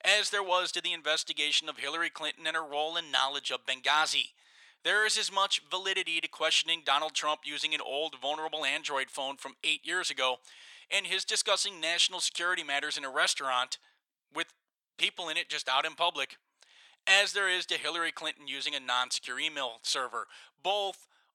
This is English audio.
as there was to the investigation of Hillary Clinton and her role in knowledge of Benghazi. There is as much validity to questioning Donald Trump using an old, vulnerable Android phone from eight years ago and his discussing national security matters in a restaurant with people in it just out in public. As there is to Hillary Clinton using a non secure email server. Both